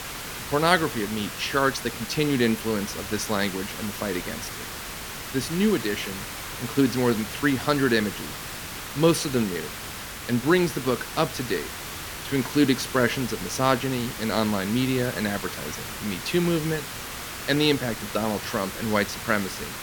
The Pornography of Meat charts the continued influence of this language and the fight against it. This new edition includes more than 300 images, most of them new. And brings the book up to date to include expressions of misogyny in online media and advertising, the Me Too movement, and the impact of Donald Trump and white supremacy